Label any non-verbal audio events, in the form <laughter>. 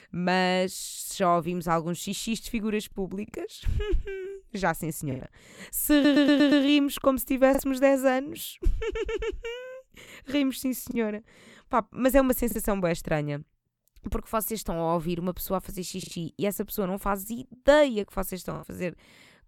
mas já ouvimos alguns xixis de figuras públicas, <laughs> já, sim senhora. Se rimos como se tivéssemos 10 anos, <laughs> rimos, sim, senhora. Pá, mas é uma sensação boa e estranha porque vocês estão a ouvir uma pessoa a fazer xixi e essa pessoa não faz ideia que vocês estão a fazer,